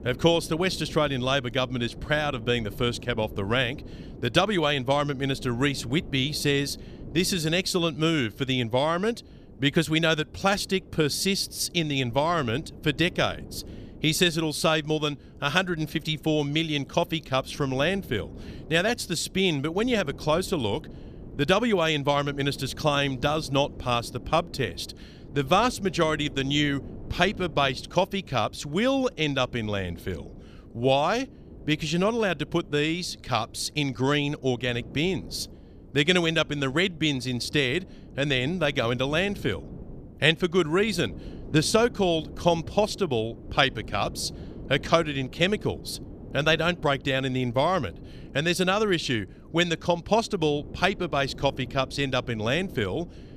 Of course, the West Australian Labor Government is proud of being the first cab off the rank. The WA Environment Minister, Rhys Whitby, says this is an excellent move for the environment. Because we know that plastic persists in the environment for decades. He says it'll save more than 154 million coffee cups from landfill. Now, that's the spin, but when you have a closer look, the WA Environment Minister's claim does not pass the pub test. The vast majority of the new paper based coffee cups will end up in landfill. Why? Because you're not allowed to put these cups in green organic bins they're going to end up in the red bins instead and then they go into landfill. And for good reason, the so-called compostable paper cups are coated in chemicals and they don't break down in the environment. And there's another issue, when the compostable paper-based coffee cups end up in landfill,